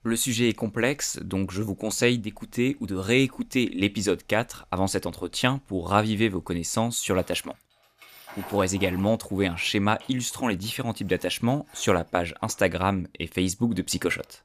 Le sujet est complexe, donc je vous conseille d'écouter ou de réécouter l'épisode 4 avant cet entretien pour raviver vos connaissances sur l'attachement. Vous pourrez également trouver un schéma illustrant les différents types d'attachement sur la page Instagram et Facebook de Psychoshot.